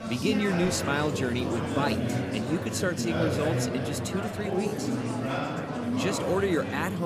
Begin your new smile journey with Bite, and you could start seeing results in just two to three weeks. Just order your at